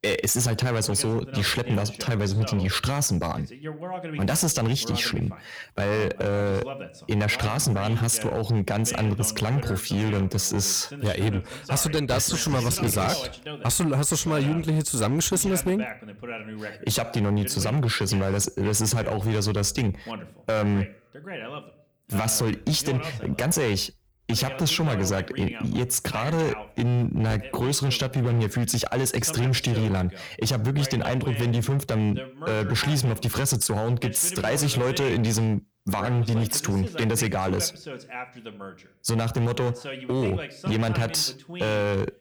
äh, es ist halt teilweise auch so, die schleppen das auch teilweise mit in die Straßenbahn. Und das ist dann richtig schlimm, weil äh, in der Straßenbahn hast du auch ein ganz anderes Klangprofil und das ist. Ja, eben. Hast du denn dazu schon mal was ehrlich. gesagt? Hast du hast schon mal Jugendliche zusammengeschissen deswegen? Ich habe die noch nie zusammengeschissen, weil das, das ist halt auch wieder so das Ding. Ähm, was soll ich denn? Ganz ehrlich. Ich habe das schon mal gesagt, jetzt gerade in einer größeren Stadt wie bei mir fühlt sich alles extrem steril an. Ich habe wirklich den Eindruck, wenn die Fünf dann äh, beschließen, mir auf die Fresse zu hauen, gibt es 30 Leute in diesem Wagen, die nichts tun, denen das egal ist. So nach dem Motto, oh, jemand hat, äh,